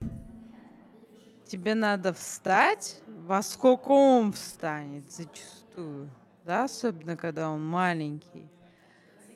Тебе надо встать, во сколько он встанет зачастую, да? особенно когда он маленький.